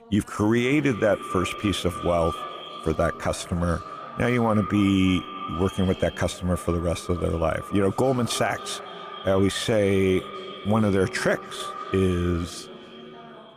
you've created that first piece of wealth for that customer. Now you want to be working with that customer for the rest of their life. You know, Goldman Sachs, I always say one of their tricks is,